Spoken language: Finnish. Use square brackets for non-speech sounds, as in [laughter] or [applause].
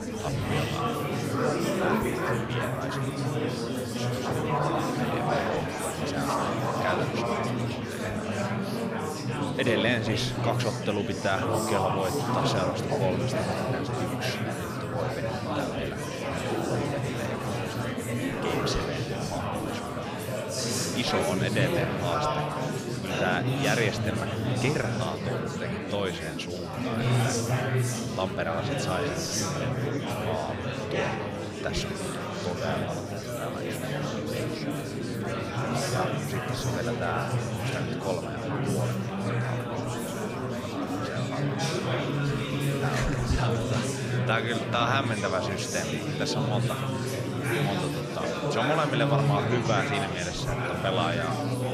tappiolla lähteminen vieraisiin, jossa tosiaan kolme peliä per joukkue, niin se on ollut käytännössä mahdoton tehtävä edelleen siis kaksi ottelua pitää Nokialla voittaa seuraavasta kolmesta vähintään se yksi, jotta voi venyttää vielä yhdelle kotipelille ja mahdolliselle Game 7 mahdollisuuden. Iso on edelleen haaste. Ja kyllä tämä järjestelmä kertaan nyt jotenkin toiseen suuntaan, että kun tamperelaiset sai sen yhden raavittua, tässä on kyllä todella, todella iso mahdollisuus. Ja sitten tässä on vielä tämä Onko tämä nyt kolme ja puolen viikon tauko, kun pelataan seuraava ottelu ollut, niin tämä on, tää on, [laughs] tota, on, on hämmentävä systeemi. Tässä on monta, monta tota. se on molemmille varmaan hyvää siinä mielessä, että on pelaaja